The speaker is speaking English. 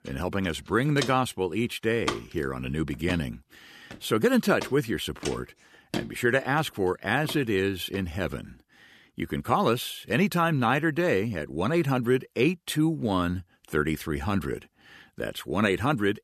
in helping us bring the gospel each day here on A New Beginning. So get in touch with your support and be sure to ask for as it is in heaven. You can call us anytime, night or day at 1 800 821 3300. That's 1 800